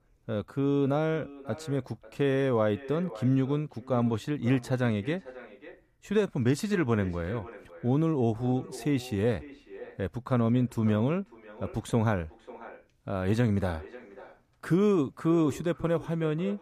어, 그날 아침에 국회에 와 있던 김유근 국가안보실 1차장에게 휴대폰 메시지를 보낸 거예요. 오늘 오후 3시에, 북한 어민 2명을 북송할 예정입니다. 그, 그 휴대폰의 화면이,